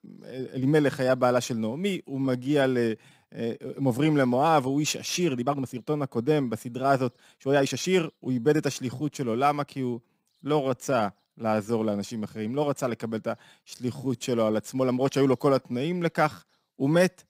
אלימלך היה בעלה של נעמי, הוא מגיע ל... הם עוברים למואב, הוא איש עשיר, דיברנו בסרטון הקודם, בסדרה הזאת, שהוא היה איש עשיר, הוא איבד את השליחות שלו. למה? כי הוא לא רצה לעזור לאנשים אחרים, לא רצה לקבל את השליחות שלו על עצמו, למרות שהיו לו כל התנאים לכך, הוא מת.